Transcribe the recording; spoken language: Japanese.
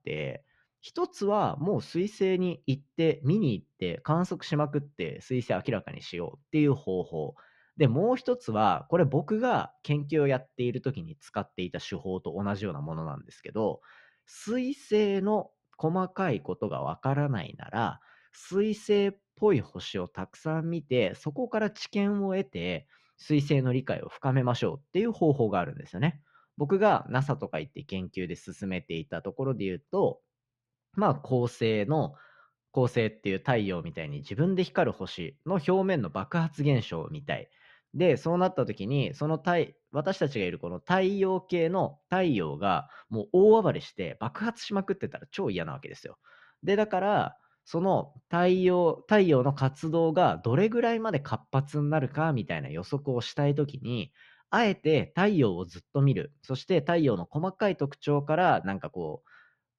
て。一つはもう水星に行って見に行って観測しまくって水星明らかにしようっていう方法。で、もう一つはこれ僕が研究をやっている時に使っていた手法と同じようなものなんですけど、水星の細かいことがわからないなら水星っぽい星をたくさん見てそこから知見を得て水星の理解を深めましょうっていう方法があるんですよね。僕が NASA とか行って研究で進めていたところで言うと、まあ、恒星の、恒星っていう太陽みたいに自分で光る星の表面の爆発現象みたい。で、そうなった時に、その太、私たちがいるこの太陽系の太陽がもう大暴れして爆発しまくってたら超嫌なわけですよ。で、だから、その太陽、太陽の活動がどれぐらいまで活発になるかみたいな予測をしたいときに、あえて太陽をずっと見る。そして太陽の細かい特徴からなんかこう